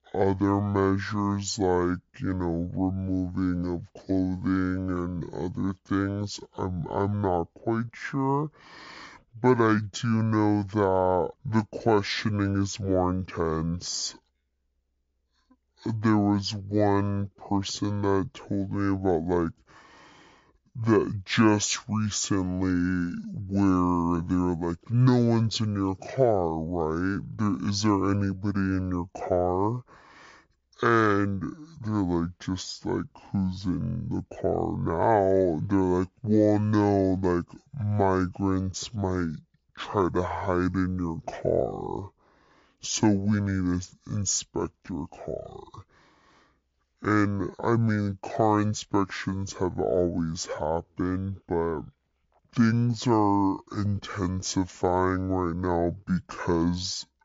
other measures, like you know, removing of clothing and other things, I'm I'm not quite sure, but I do know that the questioning is more intense. There was one person that told me about like that just recently, where they're like, "No one's in your car, right? There, is there anybody in your car?" And they're like, "Just like who's in the car now?" They're like, "Well, no. Like migrants might try to hide in your car, so we need to inspect your car." And I mean, car inspections have always happened, but things are intensifying right now because